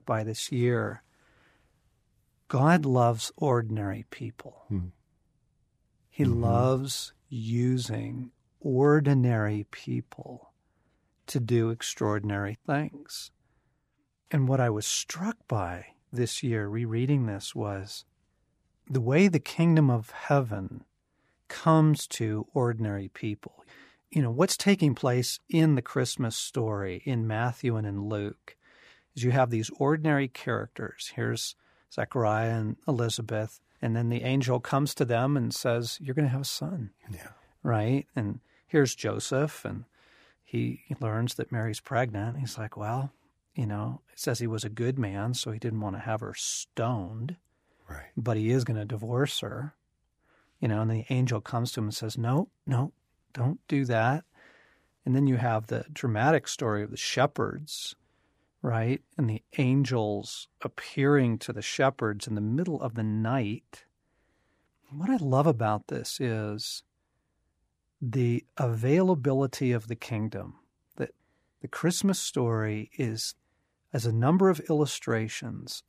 by this year god loves ordinary people mm-hmm. he mm-hmm. loves using ordinary people to do extraordinary things and what i was struck by. This year, rereading this was the way the kingdom of heaven comes to ordinary people. You know what's taking place in the Christmas story in Matthew and in Luke is you have these ordinary characters. Here's Zechariah and Elizabeth, and then the angel comes to them and says, "You're going to have a son." Yeah. Right. And here's Joseph, and he learns that Mary's pregnant. He's like, "Well." you know it says he was a good man so he didn't want to have her stoned right but he is going to divorce her you know and the angel comes to him and says no no don't do that and then you have the dramatic story of the shepherds right and the angels appearing to the shepherds in the middle of the night and what i love about this is the availability of the kingdom that the christmas story is as a number of illustrations